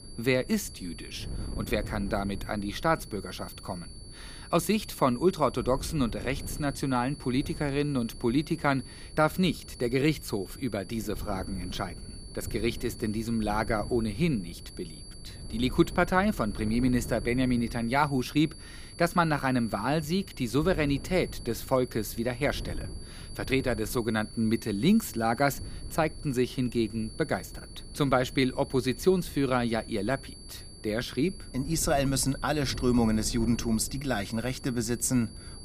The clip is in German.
Wer ist jüdisch und wer kann damit an die Staatsbürgerschaft kommen? Aus Sicht von ultraorthodoxen und rechtsnationalen Politikerinnen und Politikern darf nicht der Gerichtshof über diese Fragen entscheiden. Das Gericht ist in diesem Lager ohnehin nicht beliebt. Die Likud-Partei von Premierminister Benjamin Netanyahu schrieb, dass man nach einem Wahlsieg die Souveränität des Volkes wiederherstelle. Vertreter des sogenannten Mitte-Links-Lagers zeigten sich hingegen begeistert. Zum Beispiel Oppositionsführer Yair Lapid. Der schrieb In Israel müssen alle Strömungen des Judentums die gleichen Rechte besitzen,